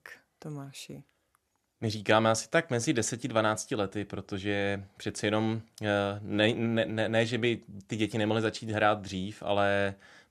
Tomáši? My říkáme asi tak mezi 10-12 lety, protože přeci jenom ne, ne, ne, ne že by ty děti nemohly začít hrát dřív, ale